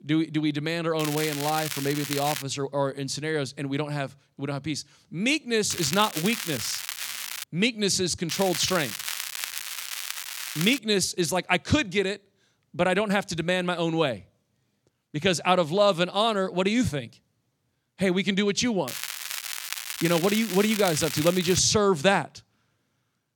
do we, do we demand our own way in life or maybe at the office or, or in scenarios and we don't, have, we don't have peace? Meekness is not weakness. Meekness is controlled strength. Meekness is like, I could get it, but I don't have to demand my own way. Because out of love and honor, what do you think? Hey, we can do what you want. You know, what are you, what are you guys up to? Let me just serve that.